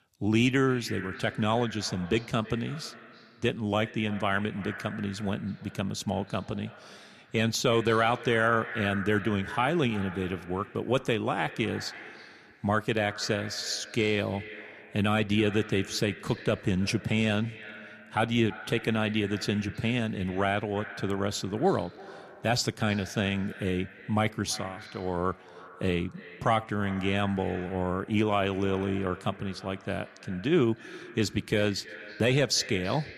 leaders. They were technologists in big companies, didn't like the environment in big companies, went and become a small company. And so they're out there, and they're doing highly innovative work. But what they lack is market access, scale, an idea that they've, say, cooked up in Japan. How do you take an idea that's in Japan and rattle it to the rest of the world? That's the kind of thing a Microsoft or a Procter and Gamble or Eli Lilly or companies like that can do, is because they have scale,